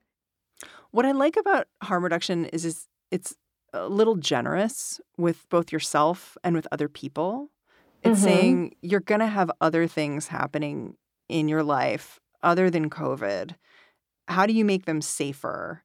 What I like about harm reduction is it's a little generous with both yourself and with other people. it's mm-hmm. saying you're going to have other things happening in your life other than covid. how do you make them safer?